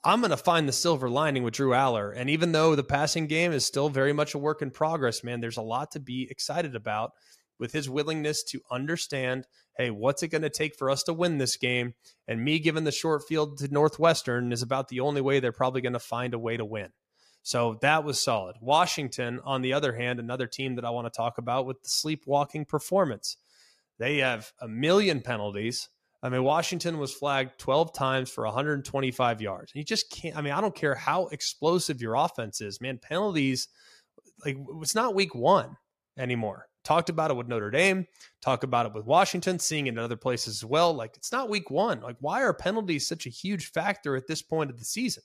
I'm going to find the silver lining with Drew Aller. And even though the passing game is still very much a work in progress, man, there's a lot to be excited about with his willingness to understand hey, what's it going to take for us to win this game? And me giving the short field to Northwestern is about the only way they're probably going to find a way to win. So that was solid. Washington, on the other hand, another team that I want to talk about with the sleepwalking performance, they have a million penalties i mean washington was flagged 12 times for 125 yards and you just can't i mean i don't care how explosive your offense is man penalties like it's not week one anymore talked about it with notre dame talk about it with washington seeing it in other places as well like it's not week one like why are penalties such a huge factor at this point of the